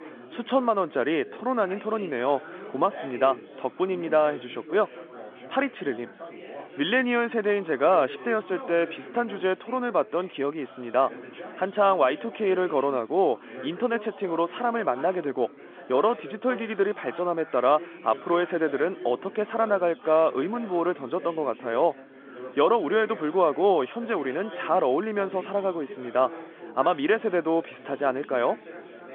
수천만 원짜리 토론 아닌 토론이네요. 고맙습니다. 덕분입니다. 해주셨고요. 8271님, 밀레니얼 세대인 제가 10대였을 때 비슷한 주제의 토론을 봤던 기억이 있습니다. 한창 Y2K를 거론하고 인터넷 채팅으로 사람을 만나게 되고 여러 디지털 기기들이 발전함에 따라 앞으로의 세대들은 어떻게 살아나갈까 의문 보호를 던졌던 것 같아요. 여러 우려에도 불구하고 현재 우리는 잘 어울리면서 살아가고 있습니다. 아마 미래 세대도 비슷하지 않을까요?